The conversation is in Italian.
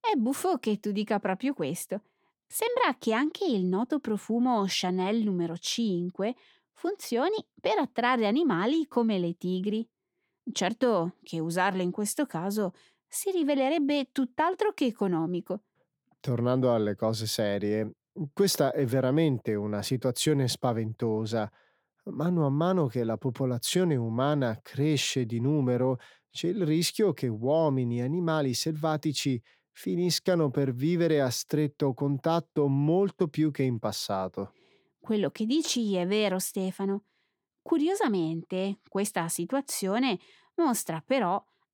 È buffo che tu dica proprio questo. Sembra che anche il noto profumo Chanel numero 5 funzioni per attrarre animali come le tigri. Certo che usarle in questo caso si rivelerebbe tutt'altro che economico. Tornando alle cose serie, questa è veramente una situazione spaventosa. Mano a mano che la popolazione umana cresce di numero, c'è il rischio che uomini e animali selvatici finiscano per vivere a stretto contatto molto più che in passato. Quello che dici è vero, Stefano. Curiosamente, questa situazione mostra però